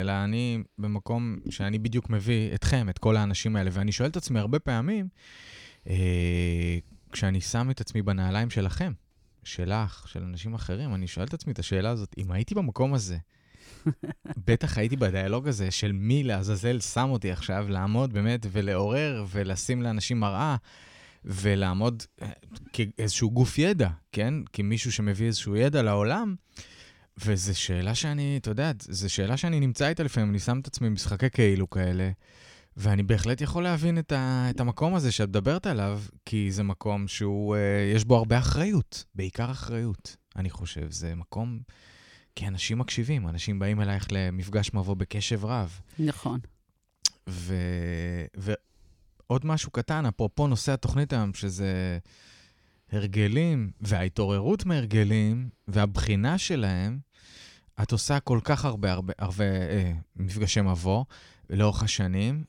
אני במקום שאני בדיוק מביא אתכם, את כל האנשים האלה. ואני שואל את עצמי הרבה פעמים, uh, כשאני שם את עצמי בנעליים שלכם, שלך, של אנשים אחרים, אני שואל את עצמי את השאלה הזאת, אם הייתי במקום הזה, בטח הייתי בדיאלוג הזה של מי לעזאזל שם אותי עכשיו לעמוד באמת ולעורר ולשים לאנשים מראה ולעמוד uh, כאיזשהו גוף ידע, כן? כמישהו שמביא איזשהו ידע לעולם. וזו שאלה שאני, אתה יודעת, זו שאלה שאני נמצא איתה לפעמים, אני שם את עצמי במשחקי כאילו כאלה, ואני בהחלט יכול להבין את, ה, את המקום הזה שאת מדברת עליו, כי זה מקום שהוא, אה, יש בו הרבה אחריות, בעיקר אחריות, אני חושב. זה מקום, כי אנשים מקשיבים, אנשים באים אלייך למפגש מבוא בקשב רב. נכון. ועוד ו... משהו קטן, אפרופו נושא התוכנית היום, שזה... הרגלים וההתעוררות מהרגלים והבחינה שלהם, את עושה כל כך הרבה הרבה, הרבה אה, מפגשי מבוא לאורך השנים,